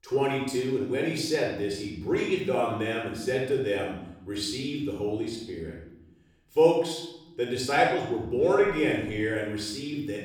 twenty two and when he said this he breathed on them and said to them receive the holy spirit. folks the disciples were born again here and received the